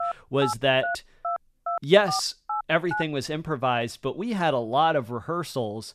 was that yes everything was improvised but we had a lot of rehearsals